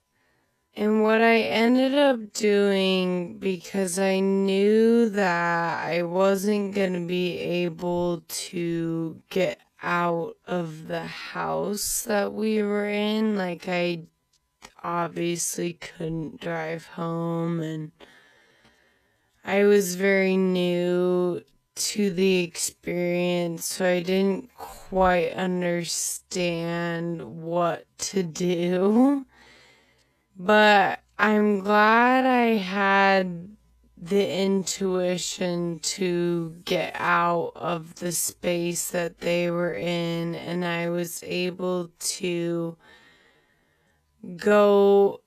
And what I ended up doing because I knew that I wasn't going to be able to get out of the house that we were in, like, I obviously couldn't drive home, and I was very new to the experience. So I didn't quite understand what to do. But I'm glad I had the intuition to get out of the space that they were in, and I was able to go